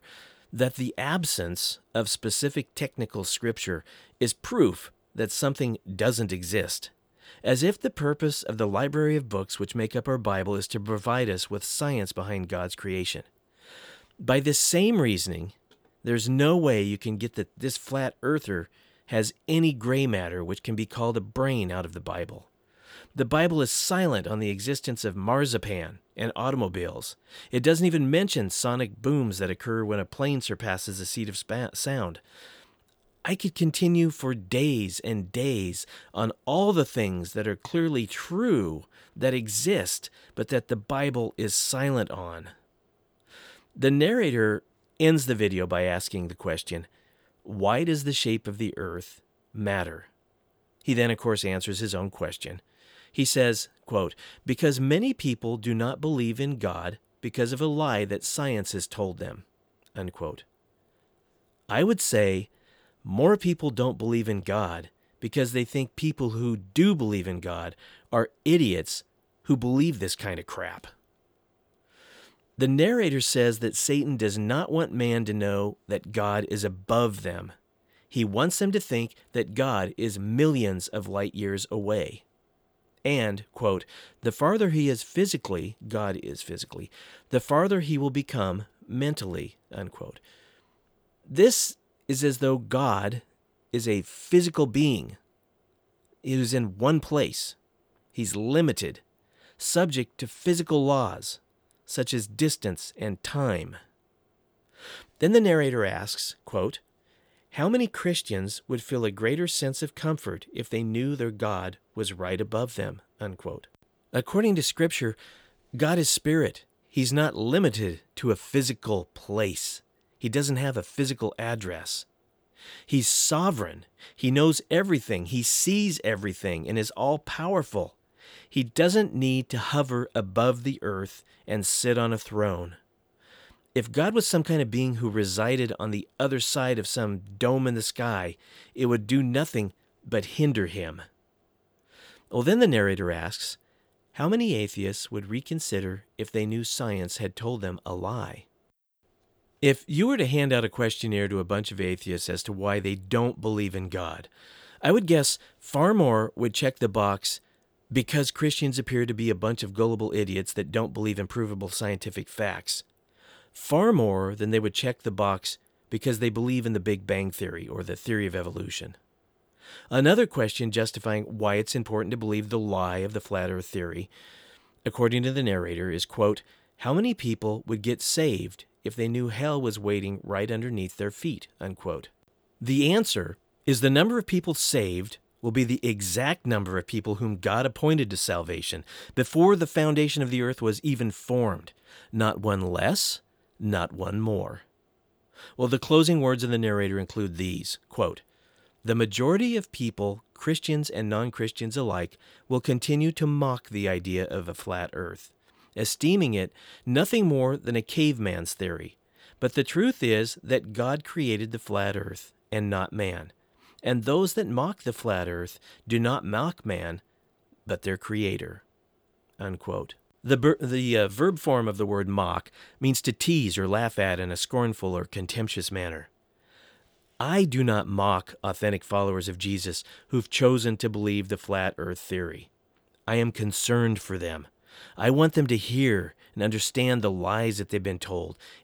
that the absence of specific technical scripture is proof that something doesn't exist, as if the purpose of the library of books which make up our Bible is to provide us with science behind God's creation. By this same reasoning, there's no way you can get that this flat earther. Has any gray matter which can be called a brain out of the Bible. The Bible is silent on the existence of marzipan and automobiles. It doesn't even mention sonic booms that occur when a plane surpasses the seat of spa- sound. I could continue for days and days on all the things that are clearly true that exist, but that the Bible is silent on. The narrator ends the video by asking the question. Why does the shape of the earth matter? He then, of course, answers his own question. He says, quote, Because many people do not believe in God because of a lie that science has told them. Unquote. I would say more people don't believe in God because they think people who do believe in God are idiots who believe this kind of crap. The narrator says that Satan does not want man to know that God is above them. He wants them to think that God is millions of light years away. And, quote, the farther he is physically, God is physically, the farther he will become mentally, unquote. This is as though God is a physical being. He is in one place, he's limited, subject to physical laws such as distance and time then the narrator asks quote how many christians would feel a greater sense of comfort if they knew their god was right above them unquote according to scripture god is spirit he's not limited to a physical place he doesn't have a physical address he's sovereign he knows everything he sees everything and is all powerful he doesn't need to hover above the earth and sit on a throne. If God was some kind of being who resided on the other side of some dome in the sky, it would do nothing but hinder him. Well, then the narrator asks how many atheists would reconsider if they knew science had told them a lie? If you were to hand out a questionnaire to a bunch of atheists as to why they don't believe in God, I would guess far more would check the box because christians appear to be a bunch of gullible idiots that don't believe in provable scientific facts far more than they would check the box because they believe in the big bang theory or the theory of evolution. another question justifying why it's important to believe the lie of the flat earth theory according to the narrator is quote how many people would get saved if they knew hell was waiting right underneath their feet unquote the answer is the number of people saved. Will be the exact number of people whom God appointed to salvation before the foundation of the earth was even formed. Not one less, not one more. Well, the closing words of the narrator include these quote, The majority of people, Christians and non Christians alike, will continue to mock the idea of a flat earth, esteeming it nothing more than a caveman's theory. But the truth is that God created the flat earth and not man. And those that mock the flat earth do not mock man, but their creator. Unquote. The, ber- the uh, verb form of the word mock means to tease or laugh at in a scornful or contemptuous manner. I do not mock authentic followers of Jesus who've chosen to believe the flat earth theory. I am concerned for them. I want them to hear and understand the lies that they've been told